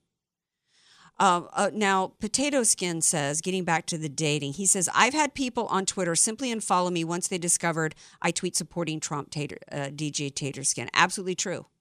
Uh, uh, now, Potato Skin says, getting back to the dating, he says I've had people on Twitter simply unfollow me once they discovered I tweet supporting Trump. Tater, uh, DJ Taterskin. absolutely true.